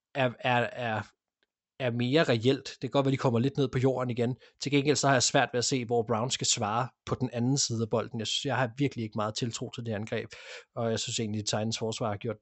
er... er er mere reelt. Det kan godt være, at de kommer lidt ned på jorden igen. Til gengæld så har jeg svært ved at se, hvor Browns skal svare på den anden side af bolden. Jeg, synes, jeg har virkelig ikke meget tiltro til det her angreb, og jeg synes egentlig, at Titans forsvar har gjort